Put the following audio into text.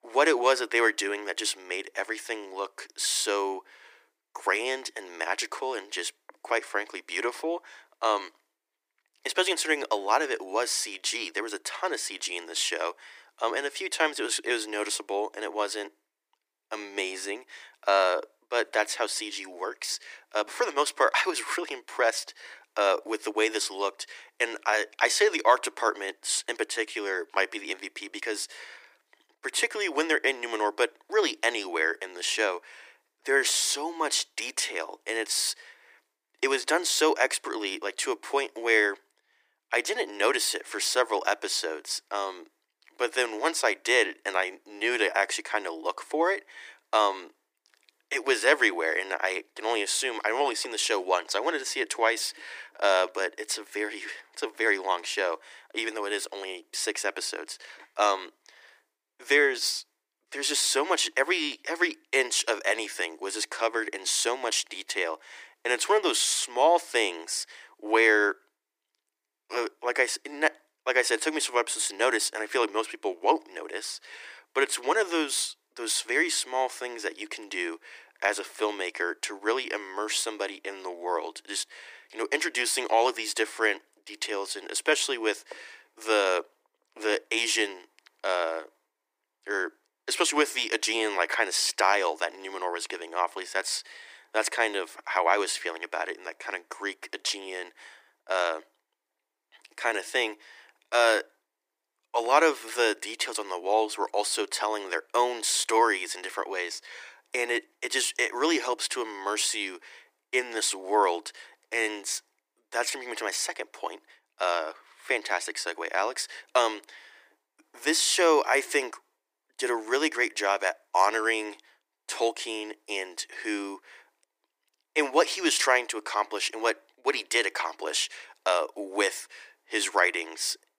what it was that they were doing that just made everything look so grand and magical and just quite frankly beautiful. Um, especially considering a lot of it was CG. There was a ton of CG in this show, um, and a few times it was it was noticeable and it wasn't amazing. Uh, but that's how CG works. Uh, but for the most part, I was really impressed. Uh, with the way this looked and i i say the art departments in particular might be the mvp because particularly when they're in numenor but really anywhere in the show there's so much detail and it's it was done so expertly like to a point where i didn't notice it for several episodes um but then once i did and i knew to actually kind of look for it um it was everywhere, and I can only assume I've only seen the show once. I wanted to see it twice, uh, but it's a very it's a very long show, even though it is only six episodes. Um, there's there's just so much every every inch of anything was just covered in so much detail, and it's one of those small things where, uh, like I like I said, it took me several so episodes to notice, and I feel like most people won't notice, but it's one of those those very small things that you can do as a filmmaker to really immerse somebody in the world, just, you know, introducing all of these different details. And especially with the, the Asian, uh, or especially with the Aegean, like kind of style that Numenor was giving off. At least that's, that's kind of how I was feeling about it. And that kind of Greek Aegean, uh, kind of thing. Uh, a lot of the details on the walls were also telling their own stories in different ways, and it, it just it really helps to immerse you in this world, and that's going to bring me to my second point. Uh, fantastic segue, Alex. Um, this show I think did a really great job at honoring Tolkien and who and what he was trying to accomplish and what what he did accomplish uh, with his writings.